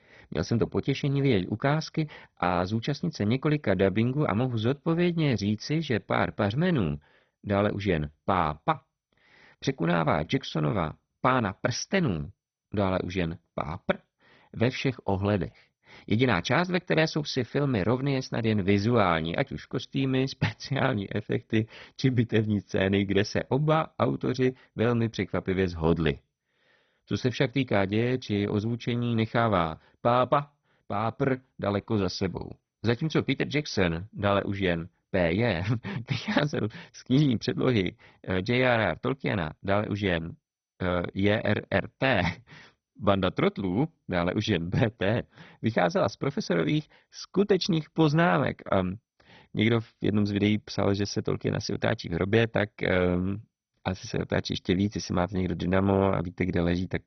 Měl jsem to potěšení vidět ukázky a zúčastnit se několika dabingu a mohu zodpovědně říci, že pár pařmenů, dále už jen pápa. Překunává Jacksonova pána prstenů, dále už jen pápr, ve všech ohledech. Jediná část, ve které jsou si filmy rovny, je snad jen vizuální, ať už kostýmy, speciální efekty či bitevní scény, kde se oba autoři velmi překvapivě zhodli. Co se však týká děje či ozvučení, nechává pápa, pápr daleko za sebou. Zatímco Peter Jackson, dále už jen PJ vycházel z knižní předlohy J.R.R. Tolkiena, dále už jen J.R.R.T. Banda Trotlů, dále už jen B.T. vycházela z profesorových skutečných poznámek. A někdo v jednom z videí psal, že se Tolkien si otáčí v hrobě, tak um asi se otáčí ještě víc, jestli máte někdo dynamo a víte, kde leží, tak